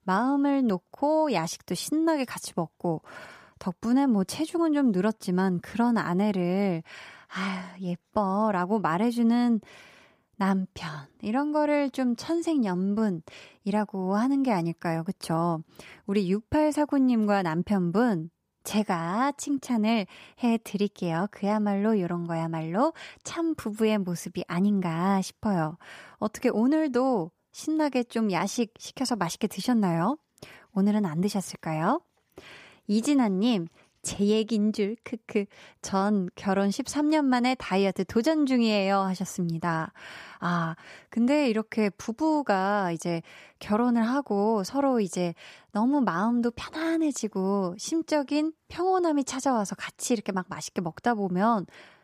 마음을 놓고 야식도 신나게 같이 먹고 덕분에 뭐 체중은 좀 늘었지만 그런 아내를, 아 예뻐 라고 말해주는 남편. 이런 거를 좀 천생연분이라고 하는 게 아닐까요? 그렇죠? 우리 684구 님과 남편분 제가 칭찬을 해 드릴게요. 그야말로 요런 거야 말로 참 부부의 모습이 아닌가 싶어요. 어떻게 오늘도 신나게 좀 야식 시켜서 맛있게 드셨나요? 오늘은 안 드셨을까요? 이진아 님제 얘기인 줄 크크 전 결혼 13년 만에 다이어트 도전 중이에요 하셨습니다. 아 근데 이렇게 부부가 이제 결혼을 하고 서로 이제 너무 마음도 편안해지고 심적인 평온함이 찾아와서 같이 이렇게 막 맛있게 먹다 보면